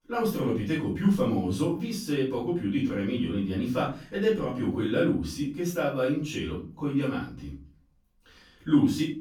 L'australopiteco più famoso visse poco più di 3 milioni di anni fa ed è proprio quella Lucy che stava in cielo coi diamanti. Lucy